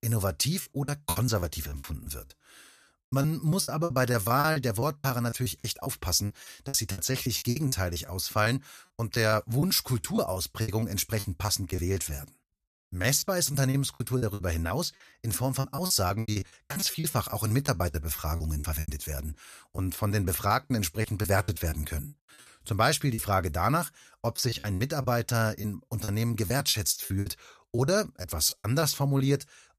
innovativ oder konservativ empfunden wird. Man muss aber bei der Wahl der Wortpaare natürlich echt aufpassen, dass sie tatsächlich gegenteilig ausfallen und der Wunschkulturausprägung entsprechend passend gewählt werden. Messbar ist Unternehmenskultur darüber hinaus in Form von Aussagen, die ganz vielfach auch in Mitarbeiterbefragungen verwendet werden und von den Befragten entsprechend bewertet werden können. Zum Beispiel die Frage danach, ob sich ein Mitarbeiter im Unternehmen gewertschätzt fühlt. Oder, etwas anders formuliert,